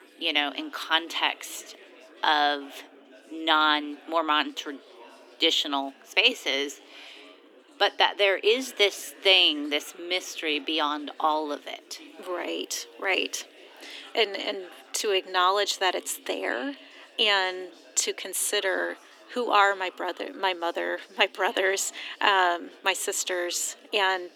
you know, in context of non more modern traditional spaces, but that there is this thing, this mystery beyond all of it. Right, right, and and to acknowledge that it's there. And to consider who are my brother, my mother, my brothers, um, my sisters, and